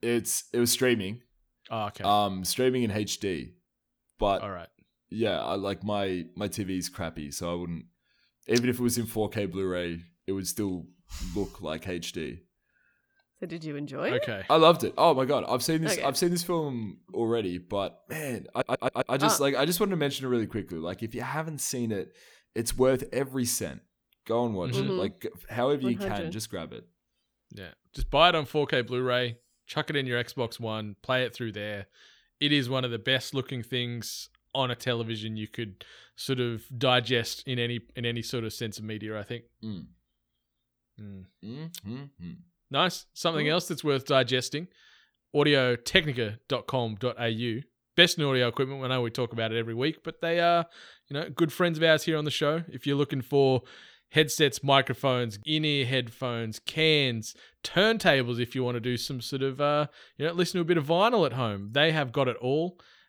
It's it was streaming. Oh, okay. Um streaming in HD. But All right. Yeah, I like my my TV's crappy, so I wouldn't even if it was in 4K Blu-ray, it would still look like HD. so did you enjoy? Okay. It? I loved it. Oh my god, I've seen this okay. I've seen this film already, but man, I just ah. like I just wanted to mention it really quickly, like if you haven't seen it, it's worth every cent. Go and watch mm-hmm. it, like however 100. you can, just grab it. Yeah, just buy it on 4K Blu-ray, chuck it in your Xbox One, play it through there. It is one of the best-looking things on a television you could sort of digest in any in any sort of sense of media. I think. Mm. Mm. Mm-hmm. Mm-hmm. Nice, something mm. else that's worth digesting. AudioTechnica.com.au, best in audio equipment. I know we talk about it every week, but they are you know good friends of ours here on the show. If you're looking for Headsets, microphones, in ear headphones, cans, turntables if you want to do some sort of, uh you know, listen to a bit of vinyl at home. They have got it all